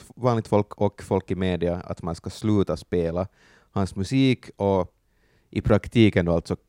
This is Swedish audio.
vanligt folk och folk i media att man ska sluta spela hans musik, och i praktiken då alltså